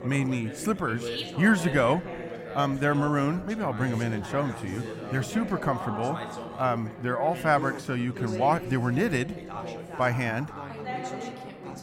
made me slippers years ago. Um, they're maroon maybe I'll bring them in and show them to you. they're super comfortable um, they're all fabric so you can walk they were knitted by hand.